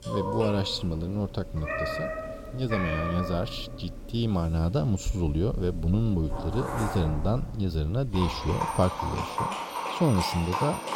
ve bu araştırmaların ortak noktası ne zaman yazar ciddi manada mutsuz oluyor ve bunun boyutları yazarından yazarına değişiyor, farklılaşıyor. Sonrasında da